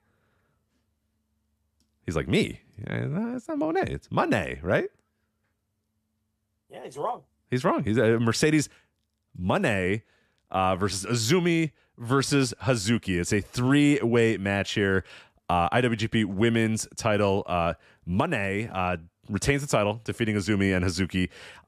He's like, me. Yeah, it's not Monet. It's Monet, right? Yeah, he's wrong. He's wrong. He's a Mercedes Monet uh, versus Azumi versus Hazuki. It's a three way match here. Uh, iwgp women's title uh Monet, uh retains the title defeating azumi and hazuki